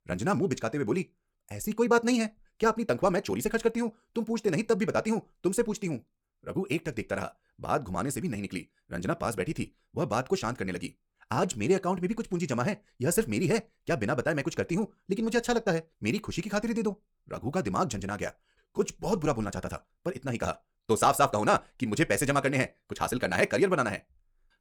रंजना मुंह बिचकाते हुए बोली ऐसी कोई बात नहीं है क्या अपनी तंख्वा मैं चोरी से खर्च करती हूं तुम पूछते नहीं तब भी बताती हूं तुमसे पूछती हूं रघु एकटक देखता रहा बात घुमाने से भी नहीं निकली रंजना पास बैठी थी वह बात को शांत करने लगी आज मेरे अकाउंट में भी कुछ पूंजी जमा है यह सिर्फ मेरी है क्या बिना बताए मैं कुछ करती हूं लेकिन मुझे अच्छा लगता है मेरी खुशी की खातिर दे दो रघु का दिमाग झंझना गया कुछ बहुत बुरा बोलना चाहता था पर इतना ही कहा तो साफ साफ कहो ना कि मुझे पैसे जमा करने हैं कुछ हासिल करना है करियर बनाना है